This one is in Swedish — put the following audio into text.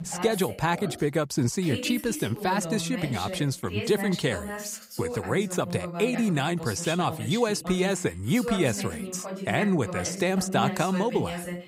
Schedule package pickups and see your cheapest and fastest shipping options from different carriers. With rates up to 89% off USPS and UPS rates. And with the Stamps.com mobile app,